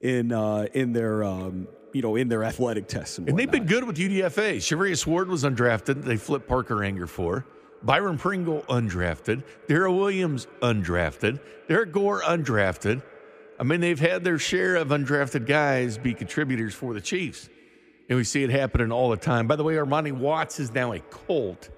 in, uh, in their, um, you know, in their athletic tests, and, and they've been good with UDFA. Shavarius Ward was undrafted. They flipped Parker Anger for Byron Pringle undrafted. Darrell Williams undrafted. Derek Gore undrafted. I mean, they've had their share of undrafted guys be contributors for the Chiefs, and we see it happening all the time. By the way, Armani Watts is now a Colt,